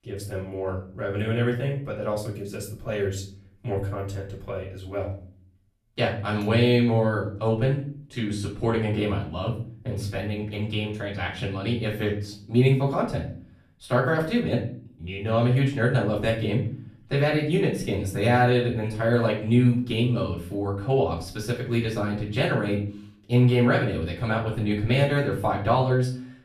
gives them more revenue and everything, but that also gives us the players more content to play as well. Yeah, I'm way more open to supporting a game I love and spending in-game transaction money if it's meaningful content. StarCraft 2, man. You know I'm a huge nerd and I love that game. They've added unit skins, they added an entire like new game mode for co-op specifically designed to generate in-game revenue. They come out with a new commander, they're